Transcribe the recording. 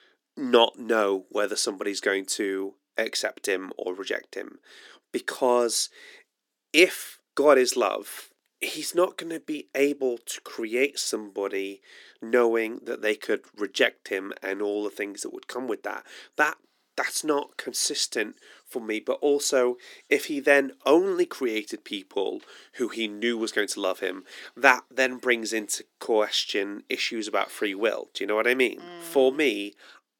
not know whether somebody's going to accept him or reject him because if god is love he's not going to be able to create somebody knowing that they could reject him and all the things that would come with that that that's not consistent for me. But also, if he then only created people who he knew was going to love him, that then brings into question issues about free will. Do you know what I mean? Mm. For me,